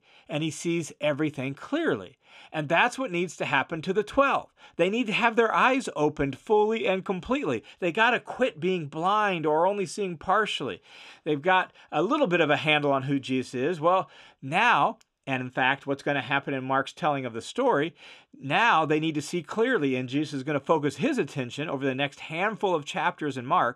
and he sees everything clearly. And that's what needs to happen to the 12. They need to have their eyes opened fully and completely. They got to quit being blind or only seeing partially. They've got a little bit of a handle on who Jesus is. Well, now. And in fact, what's going to happen in Mark's telling of the story, now they need to see clearly, and Jesus is going to focus his attention over the next handful of chapters in Mark